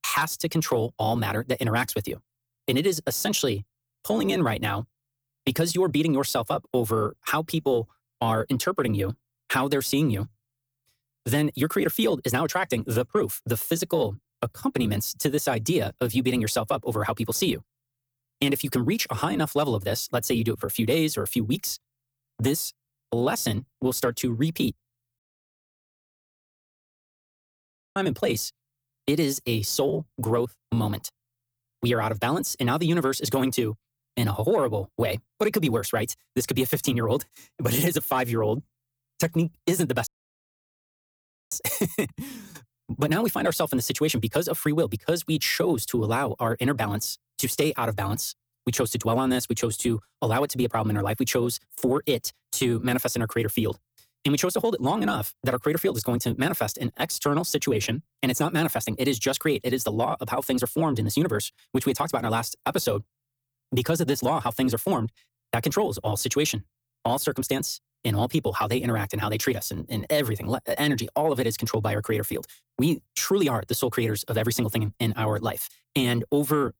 has to control all matter that interacts with you. And it is essentially pulling in right now because you're beating yourself up over. How people are interpreting you, how they're seeing you, then your creator field is now attracting the proof, the physical accompaniments to this idea of you beating yourself up over how people see you. And if you can reach a high enough level of this, let's say you do it for a few days or a few weeks, this lesson will start to repeat. time and place, it is a soul growth moment. We are out of balance, and now the universe is going to, in a horrible way, but it could be worse, right? This could be a 15 year old, but it is a five year old. Technique isn't the best us. But now we find ourselves in this situation because of free will, because we chose to allow our inner balance to stay out of balance. We chose to dwell on this. We chose to allow it to be a problem in our life. We chose for it to manifest in our creator field. And we chose to hold it long enough that our creator field is going to manifest an external situation. And it's not manifesting, it is just create, it is the law of how things are formed in this universe which we had talked about in our last episode because of this law how things are formed that controls all situation all circumstance and all people how they interact and how they treat us and, and everything energy all of it is controlled by our creator field we truly are the sole creators of every single thing in, in our life and over